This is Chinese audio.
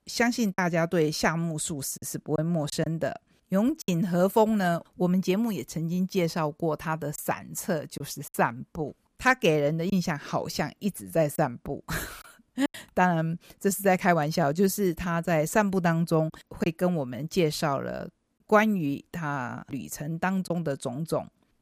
相信大家对夏目漱石是不会陌生的。永井和风呢，我们节目也曾经介绍过他的散册，就是散步。他给人的印象好像一直在散步，当然这是在开玩笑，就是他在散步当中会跟我们介绍了。关于他旅程当中的种种